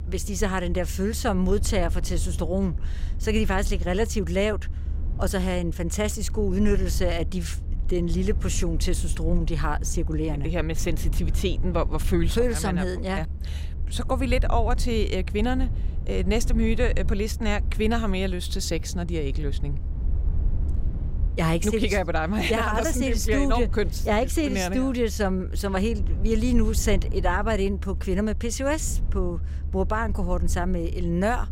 hvis de så har den der følsomme modtager for testosteron, så kan de faktisk ligge relativt lavt, og så have en fantastisk god udnyttelse af de, den lille portion testosteron, de har cirkulerende. Ja, det her med sensitiviteten, hvor, hvor følsom ja. Så går vi lidt over til kvinderne. Næste myte på listen er, at kvinder har mere lyst til sex, når de har ikke løsning. Jeg har ikke nu set, kigger jeg på dig, Maja. Jeg har aldrig jeg har set, set, køns- jeg har ikke set et studie, jeg har ikke som, som var helt... Vi har lige nu sendt et arbejde ind på kvinder med PCOS, på, hvor sammen med Ellen Nør.